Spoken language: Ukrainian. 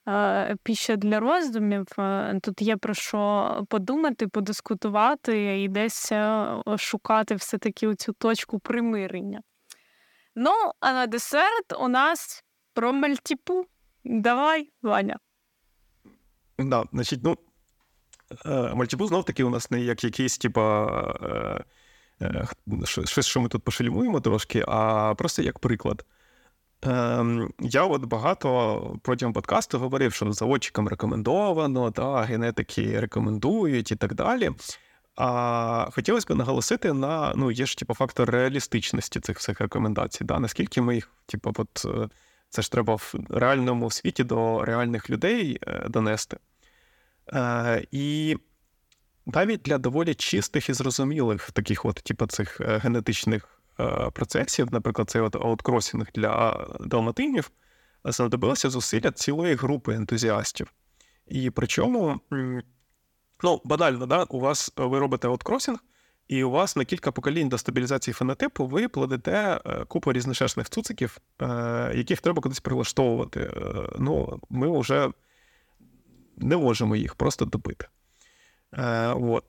Піше для роздумів тут є про що подумати, подискутувати і десь шукати все-таки цю точку примирення. Ну, а на десерт у нас про мальтіпу. Давай, Ваня. Да, значить, ну, Мальтіпу знов-таки у нас не як якийсь, типу що, е, що ми тут пошалюємо трошки, а просто як приклад. Я от багато протягом подкасту говорив, що заводчикам рекомендовано, да, генетики рекомендують і так далі. А Хотілося б наголосити на ну, є ж типу, фактор реалістичності цих всіх рекомендацій, да, наскільки ми їх типу, от, це ж треба в реальному світі до реальних людей донести. І навіть для доволі чистих і зрозумілих таких от типу, цих генетичних. Процесів, наприклад, цей от ауткросінг для долматинів, знадобилося зусилля цілої групи ентузіастів. І причому mm-hmm. ну, бадально, да? у вас ви робите ауткросінг, і у вас на кілька поколінь до стабілізації фенотипу ви плодите купу різношерстних цуциків, яких треба кудись прилаштовувати. Ну, ми вже не можемо їх просто добити.